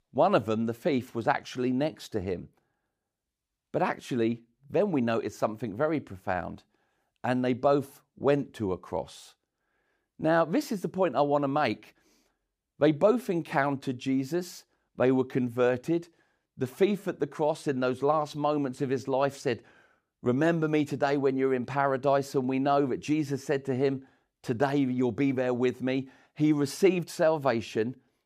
One of them, the thief, was actually next to him. But actually, then we notice something very profound, and they both went to a cross. Now, this is the point I want to make. They both encountered Jesus. They were converted. The thief at the cross, in those last moments of his life, said, Remember me today when you're in paradise, and we know that Jesus said to him, Today you'll be there with me. He received salvation,